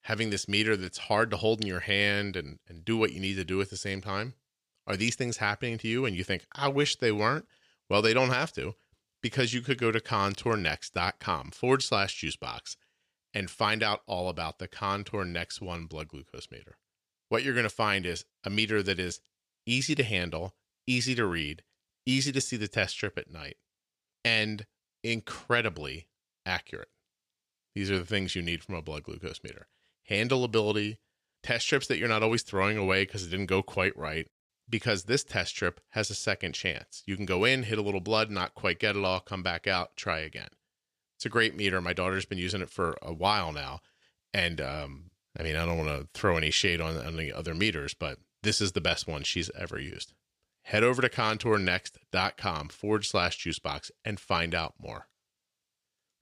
having this meter that's hard to hold in your hand and, and do what you need to do at the same time. Are these things happening to you? And you think, I wish they weren't. Well, they don't have to because you could go to contournext.com forward slash juicebox and find out all about the Contour Next One blood glucose meter. What you're going to find is a meter that is easy to handle, easy to read easy to see the test strip at night and incredibly accurate these are the things you need from a blood glucose meter handleability test strips that you're not always throwing away because it didn't go quite right because this test strip has a second chance you can go in hit a little blood not quite get it all come back out try again it's a great meter my daughter's been using it for a while now and um, i mean i don't want to throw any shade on any other meters but this is the best one she's ever used head over to contournext.com forward slash juicebox and find out more